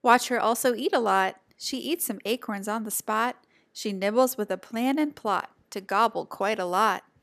Watch her also eat a lot. She eats some acorns on the spot. She nibbles with a plan and plot to gobble quite a lot.